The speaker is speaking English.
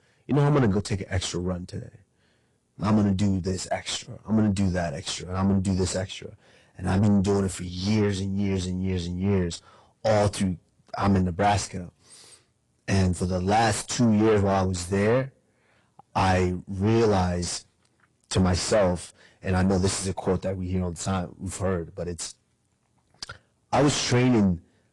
you know i'm going to go take an extra run today i'm going to do this extra i'm going to do that extra and i'm going to do this extra and i've been doing it for years and years and years and years all through i'm in nebraska and for the last 2 years while i was there i realized to myself and i know this is a quote that we hear all the time we've heard but it's i was training